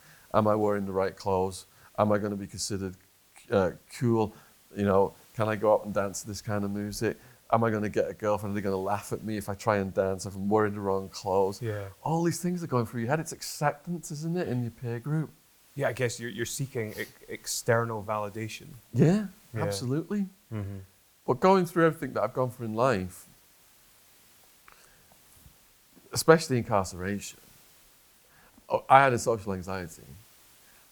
Am I wearing the right clothes? Am I going to be considered uh, cool? You know, can I go up and dance to this kind of music? Am I going to get a girlfriend? Are they going to laugh at me if I try and dance if I'm wearing the wrong clothes? Yeah, all these things are going through your head. It's acceptance, isn't it, in your peer group? Yeah, I guess you're you're seeking e- external validation. Yeah, yeah. absolutely. Mm-hmm. But going through everything that I've gone through in life, especially incarceration, I had a social anxiety,